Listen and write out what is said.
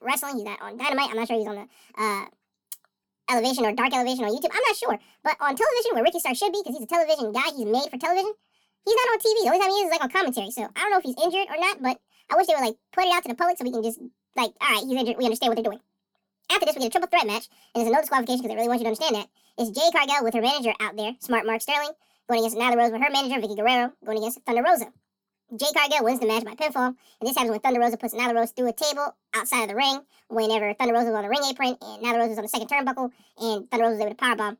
wrestling. He's not on dynamite. I'm not sure he was on the uh Elevation or dark elevation on YouTube. I'm not sure, but on television, where Ricky Starr should be because he's a television guy, he's made for television. He's not on TV. The only time he is is like on commentary. So I don't know if he's injured or not, but I wish they would like put it out to the public so we can just like, all right, he's injured. We understand what they're doing. After this, we get a triple threat match, and there's a no disqualification because they really want you to understand that. It's Jay Cargill with her manager out there, smart Mark Sterling, going against Nyla Rose with her manager Vicky Guerrero going against Thunder Rosa. Jay Cargill wins the match by pinfall, and this happens when Thunder Rosa puts Nyla Rose through a table outside of the ring. Whenever Thunder Rosa was on the ring apron and Nyla Rose was on the second turnbuckle, and Thunder Rosa was able to powerbomb